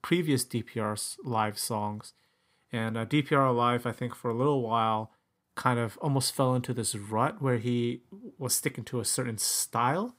Previous DPR live songs, and uh, DPR live, I think for a little while, kind of almost fell into this rut where he was sticking to a certain style.